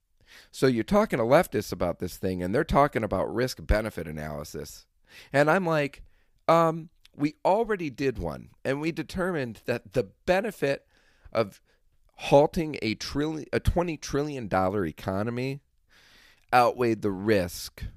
So you're talking to leftists about this thing and they're talking about risk benefit analysis. And I'm like, um, we already did one and we determined that the benefit of halting a, trillion, a $20 trillion economy outweighed the risk